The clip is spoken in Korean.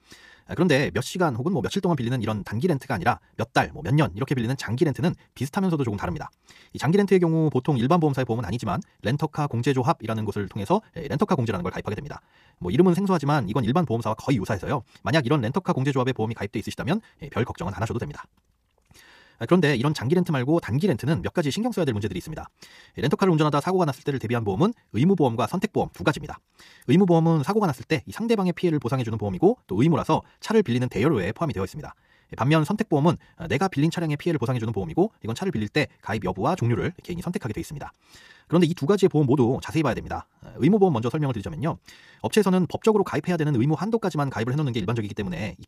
그런데 몇 시간 혹은 뭐 며칠 동안 빌리는 이런 단기 렌트가 아니라 몇 달, 뭐몇년 이렇게 빌리는 장기 렌트는 비슷하면서도 조금 다릅니다. 장기렌트의 경우 보통 일반 보험사의 보험은 아니지만 렌터카 공제조합이라는 곳을 통해서 렌터카 공제라는 걸 가입하게 됩니다. 뭐 이름은 생소하지만 이건 일반 보험사와 거의 유사해서요. 만약 이런 렌터카 공제조합의 보험이 가입돼 있으시다면 별 걱정은 안 하셔도 됩니다. 그런데 이런 장기렌트 말고 단기렌트는 몇 가지 신경 써야 될 문제들이 있습니다. 렌터카를 운전하다 사고가 났을 때를 대비한 보험은 의무보험과 선택보험 두 가지입니다. 의무보험은 사고가 났을 때 상대방의 피해를 보상해 주는 보험이고 또 의무라서 차를 빌리는 대여료에 포함이 되어 있습니다. 반면 선택보험은 내가 빌린 차량의 피해를 보상해 주는 보험이고 이건 차를 빌릴 때 가입 여부와 종류를 개인이 선택하게 되어 있습니다. 그런데 이두 가지의 보험 모두 자세히 봐야 됩니다. 의무보험 먼저 설명을 드리자면요. 업체에서는 법적으로 가입해야 되는 의무 한도까지만 가입을 해놓는 게 일반적이기 때문에